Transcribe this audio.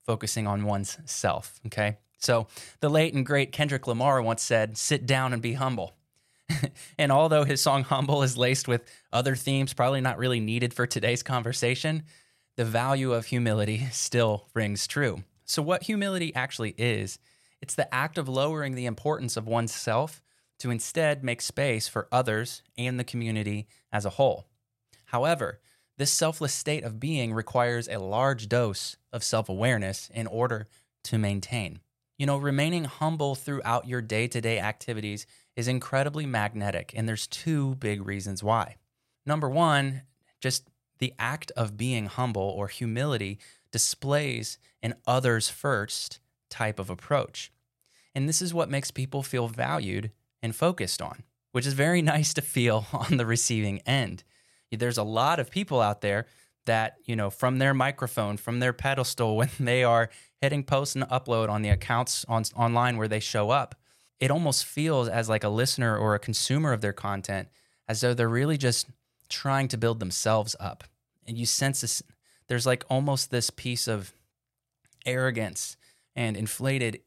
focusing on one's self, okay? So, the late and great Kendrick Lamar once said, "Sit down and be humble." and although his song Humble is laced with other themes probably not really needed for today's conversation, the value of humility still rings true. So what humility actually is, it's the act of lowering the importance of one's self to instead make space for others and the community as a whole. However, this selfless state of being requires a large dose of self awareness in order to maintain. You know, remaining humble throughout your day to day activities is incredibly magnetic, and there's two big reasons why. Number one, just the act of being humble or humility displays an others first type of approach. And this is what makes people feel valued and focused on, which is very nice to feel on the receiving end. There's a lot of people out there that you know from their microphone, from their pedestal, when they are hitting post and upload on the accounts on online where they show up. It almost feels as like a listener or a consumer of their content, as though they're really just trying to build themselves up. And you sense this. There's like almost this piece of arrogance and inflated